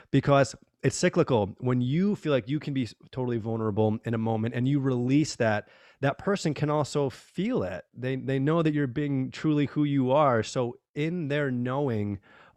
Because it's cyclical when you feel like you can be totally vulnerable in a moment and you release that that person can also feel it they they know that you're being truly who you are so in their knowing